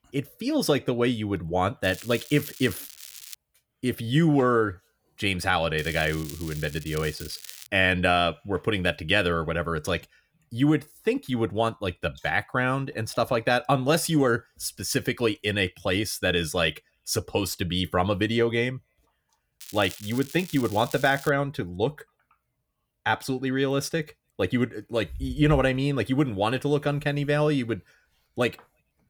it feels like the way you would want that. Like if if if you were James Halliday, the guy who, who invented the Oasis, and uh, we're putting that together or whatever, it's like you would think you would want like the background and stuff like that, unless you are specifically in a place that is like supposed to be from a video game. Like, you would think you would want the background to look absolutely realistic. Like, you would, like, you know what I mean? Like, you wouldn't want it to look uncanny valley. You would, like,